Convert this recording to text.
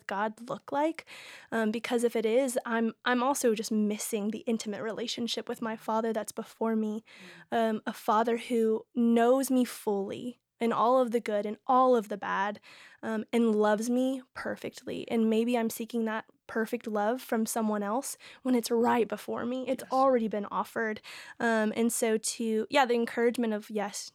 God look like? Um, because if it is, I'm I'm also just missing the intimate relationship with my Father that's before me, mm. um, a Father who knows me fully and all of the good and all of the bad um, and loves me perfectly and maybe i'm seeking that perfect love from someone else when it's right before me it's yes. already been offered um, and so to yeah the encouragement of yes